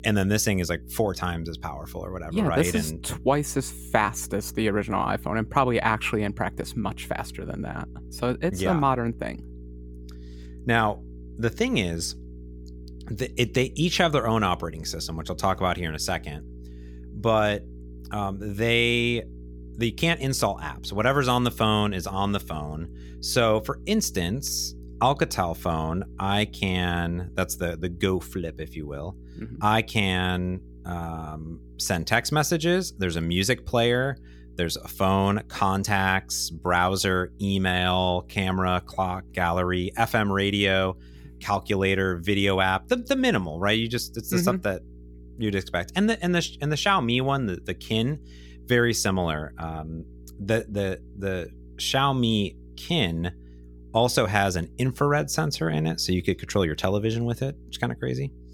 and then this thing is like four times as powerful or whatever yeah, right this is and twice as fast as the original iphone and probably actually in practice much faster than that so it's yeah. a modern thing now the thing is the, it, they each have their own operating system which i'll talk about here in a second but um, they they can't install apps whatever's on the phone is on the phone so for instance Alcatel phone I can that's the the go flip if you will mm-hmm. I can um send text messages there's a music player there's a phone contacts browser email camera clock gallery fm radio mm-hmm. calculator video app the, the minimal right you just it's the mm-hmm. stuff that you'd expect and the and the and the Xiaomi one the the Kin very similar. Um, the, the the Xiaomi Kin also has an infrared sensor in it. So you could control your television with it. It's kind of crazy.